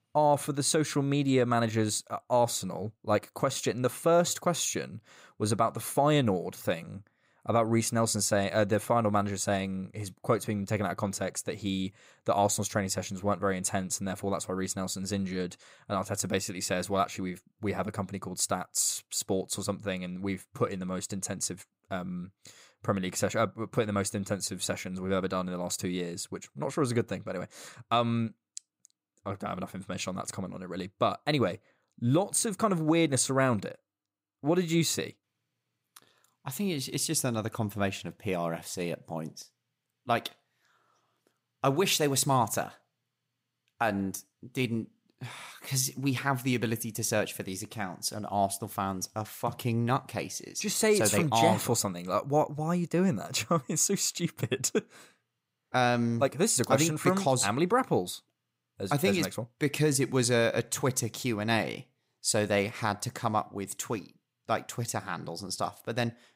are For the social media managers at Arsenal, like, question the first question was about the Feyenoord thing about Reese Nelson saying, uh, the final manager saying his quotes being taken out of context that he, the Arsenal's training sessions weren't very intense and therefore that's why Reese Nelson's injured. And Arteta basically says, Well, actually, we've we have a company called Stats Sports or something and we've put in the most intensive, um, Premier League session, uh, put in the most intensive sessions we've ever done in the last two years, which I'm not sure is a good thing, but anyway, um. I don't have enough information on that to comment on it really. But anyway, lots of kind of weirdness around it. What did you see? I think it's, it's just another confirmation of PRFC at points. Like, I wish they were smarter and didn't because we have the ability to search for these accounts. And Arsenal fans are fucking nutcases. Just say it's, so it's from are. Jeff or something. Like, why, why are you doing that? it's so stupid. Um, like, this is a question from because- Emily Brapples. As, I think it's one. because it was a, a Twitter Q and A, so they had to come up with tweet like Twitter handles and stuff. But then,